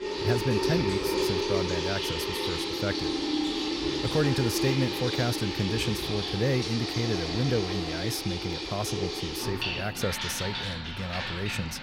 It has been 10 weeks since broadband access was first affected. According to the statement, forecasted conditions for today indicated a window in the ice, making it possible to safely access the site and begin operations.